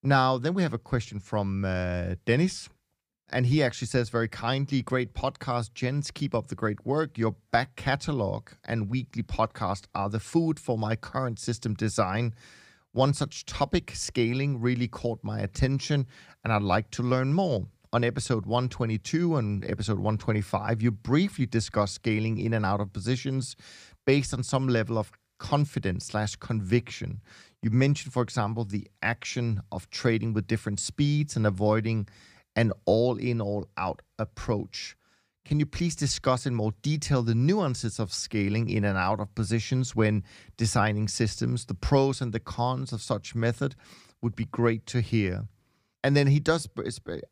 now then we have a question from uh, dennis and he actually says very kindly, "Great podcast, gents. Keep up the great work. Your back catalog and weekly podcast are the food for my current system design. One such topic, scaling, really caught my attention, and I'd like to learn more. On episode one twenty two and episode one twenty five, you briefly discuss scaling in and out of positions based on some level of confidence slash conviction. You mentioned, for example, the action of trading with different speeds and avoiding." an all in, all out approach. Can you please discuss in more detail the nuances of scaling in and out of positions when designing systems? The pros and the cons of such method would be great to hear. And then he does